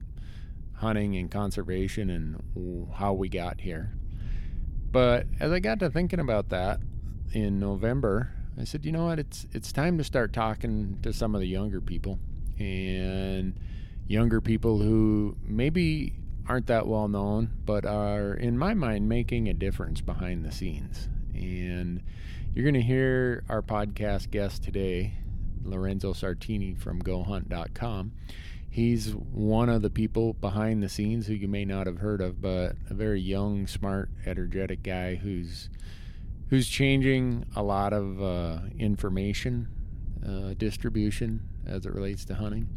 hunting and conservation and ooh, how we got here. But as I got to thinking about that in November, I said you know what it's it's time to start talking to some of the younger people and younger people who maybe aren't that well known but are in my mind making a difference behind the scenes and you're going to hear our podcast guest today Lorenzo Sartini from gohunt.com he's one of the people behind the scenes who you may not have heard of but a very young smart energetic guy who's who's changing a lot of uh, information uh, distribution as it relates to hunting